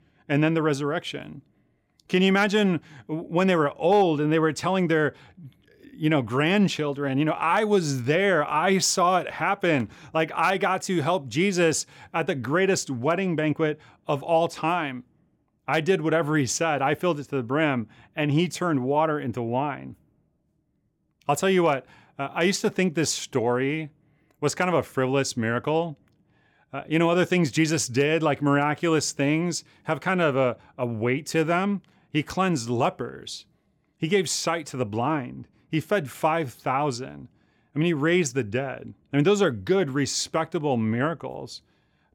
and then the resurrection? Can you imagine when they were old and they were telling their you know, grandchildren, you know, I was there. I saw it happen. Like I got to help Jesus at the greatest wedding banquet of all time. I did whatever he said, I filled it to the brim, and he turned water into wine. I'll tell you what, uh, I used to think this story was kind of a frivolous miracle. Uh, you know, other things Jesus did, like miraculous things, have kind of a, a weight to them. He cleansed lepers, he gave sight to the blind. He fed 5,000. I mean, he raised the dead. I mean, those are good, respectable miracles.